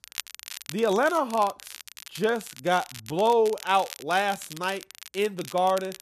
The Atlanta Hawks just got blown out last night in the garden